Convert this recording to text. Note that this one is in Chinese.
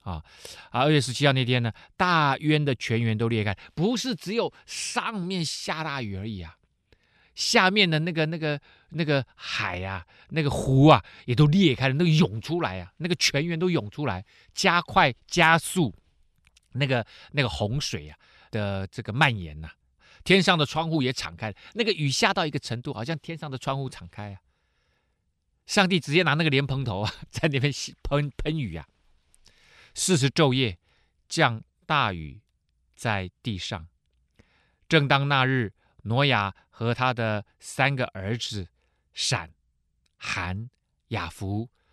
啊，而二月十七号那天呢，大渊的全员都裂开，不是只有上面下大雨而已啊，下面的那个那个那个海呀、啊，那个湖啊，也都裂开了，那个涌出来啊，那个全员都涌出来，加快加速。那个那个洪水啊的这个蔓延呐、啊，天上的窗户也敞开那个雨下到一个程度，好像天上的窗户敞开啊。上帝直接拿那个莲蓬头啊，在那边喷喷雨啊。四十昼夜，降大雨在地上。正当那日，挪亚和他的三个儿子闪、韩、雅福